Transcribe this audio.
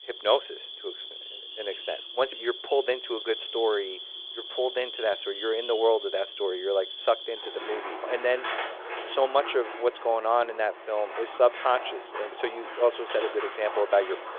hypnosis to an extent once you're pulled into a good story you're pulled into that story you're in the world of that story you're like sucked into the movie and then so much of what's going on in that film is subconscious and so you also set a good example about your